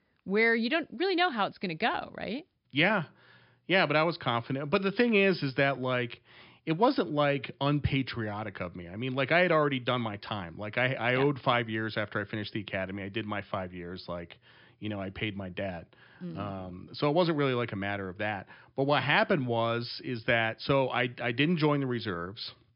where you don't really know how it's going to go. Right. Yeah. Yeah. But I was confident. But the thing is, is that like it wasn't like unpatriotic of me. I mean, like I had already done my time. Like I, I yeah. owed five years after I finished the academy. I did my five years like. You know, I paid my debt. Mm-hmm. Um, so it wasn't really like a matter of that. But what happened was, is that so I, I didn't join the reserves